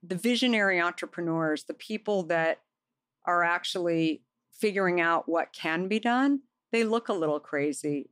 the visionary entrepreneurs the people that are actually figuring out what can be done they look a little crazy